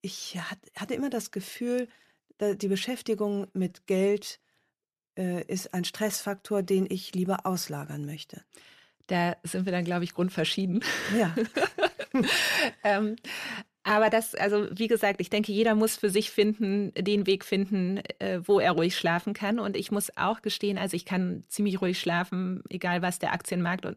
ich hatte immer das Gefühl, die Beschäftigung mit Geld ist ein Stressfaktor, den ich lieber auslagern möchte. Da sind wir dann, glaube ich, grundverschieden. Ja. aber das, also, wie gesagt, ich denke, jeder muss für sich finden, den Weg finden, wo er ruhig schlafen kann. Und ich muss auch gestehen, also, ich kann ziemlich ruhig schlafen, egal was der Aktienmarkt